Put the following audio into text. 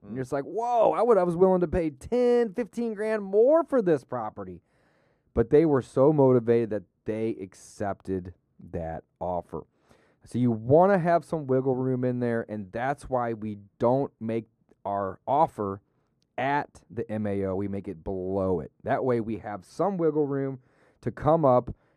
and you're just like, whoa, I would I was willing to pay 10, 15 grand more for this property. but they were so motivated that they accepted that offer. So you want to have some wiggle room in there and that's why we don't make our offer at the MAO. We make it below it. That way we have some wiggle room to come up.